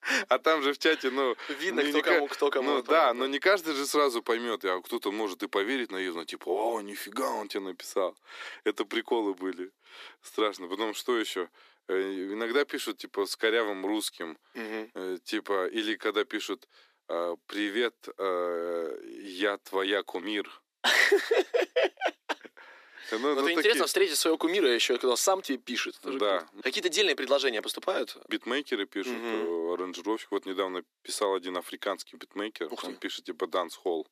А там же в чате, ну видно, ну, кто кому, ка... кто кому. Ну да, понятно. но не каждый же сразу поймет, а кто-то может и поверить, наивно, типа, о, нифига он тебе написал, это приколы были, страшно. Потом что еще? Иногда пишут типа с корявым русским, угу. типа или когда пишут привет, я твоя кумир. Но, Но ну, это такие... интересно, встретить своего кумира еще, когда он сам тебе пишет. Да. Какие-то дельные предложения поступают. Битмейкеры пишут угу. э, аранжировщик. Вот недавно писал один африканский битмейкер, Ух он ты. пишет типа данс-хол.